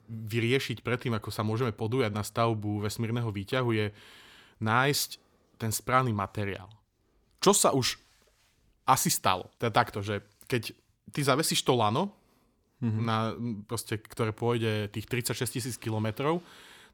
vyriešiť predtým, ako sa môžeme podujať na stavbu vesmírneho výťahu, je nájsť ten správny materiál. Čo sa už asi stalo, To teda takto, že keď ty zavesíš to lano, ktoré pôjde tých 36 tisíc kilometrov,